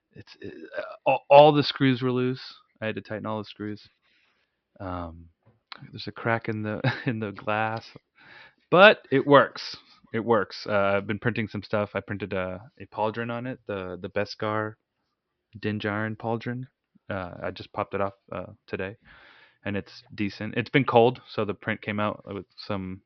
It's it, uh, all, all the screws were loose. I had to tighten all the screws. Um, there is a crack in the in the glass, but it works. It works. Uh, I've been printing some stuff. I printed a, a pauldron on it, the the Beskar dingiron pauldron. Uh, I just popped it off uh, today, and it's decent. It's been cold, so the print came out with some